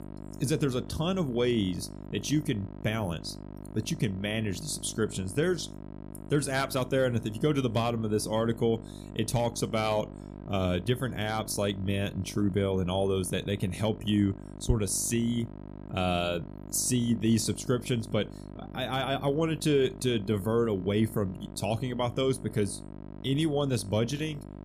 is that there's a ton of ways that you can balance that you can manage the subscriptions. There's there's apps out there, and if you go to the bottom of this article, it talks about uh, different apps like Mint and Truebill and all those that they can help you sort of see uh, see these subscriptions. But I, I I wanted to to divert away from talking about those because anyone that's budgeting